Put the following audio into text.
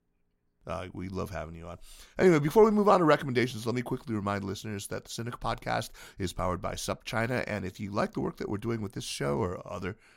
Uh, we love having you on. Anyway, before we move on to recommendations, let me quickly remind listeners that the Cynic Podcast is powered by SubChina. And if you like the work that we're doing with this show or other